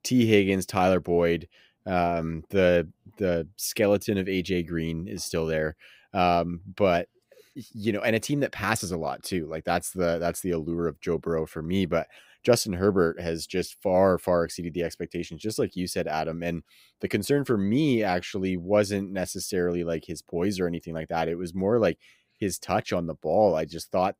T. Higgins, Tyler Boyd. Um, the the skeleton of A.J. Green is still there, um, but you know, and a team that passes a lot too. Like that's the that's the allure of Joe Burrow for me. But Justin Herbert has just far far exceeded the expectations, just like you said, Adam. And the concern for me actually wasn't necessarily like his poise or anything like that. It was more like his touch on the ball. I just thought